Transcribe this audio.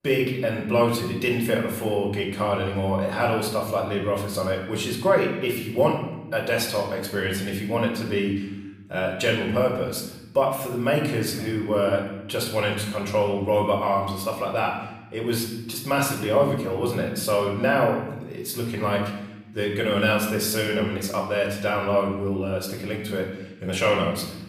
big and bloated. It didn't fit on a four gig card anymore. It had all stuff like LibreOffice on it, which is great if you want a desktop experience and if you want it to be uh, general purpose. But for the makers who were uh, just wanting to control robot arms and stuff like that, it was just massively overkill, wasn't it? So now it's looking like they're going to announce this soon. I mean, it's up there to download. We'll uh, stick a link to it in the show notes.